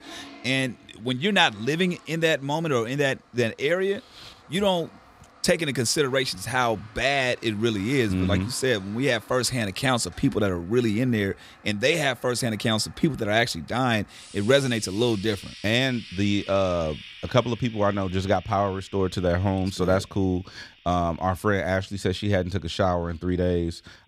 and when you're not living in that moment or in that that area you don't take into consideration how bad it really is mm-hmm. but like you said when we have firsthand accounts of people that are really in there and they have firsthand accounts of people that are actually dying it resonates a little different and the uh a couple of people i know just got power restored to their home, so that's cool um, our friend ashley said she hadn't took a shower in three days